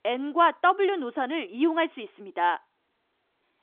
N과 W 노선을 이용할 수 있습니다.